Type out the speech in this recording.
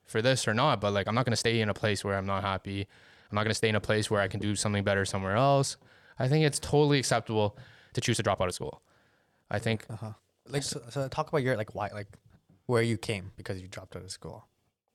for this or not, but like, I'm not going to stay in a place where I'm not happy. I'm not going to stay in a place where I can do something better somewhere else. I think it's totally acceptable to choose to drop out of school. I think. Uh-huh. Like, so, so talk about your, like why, like where you came because you dropped out of school.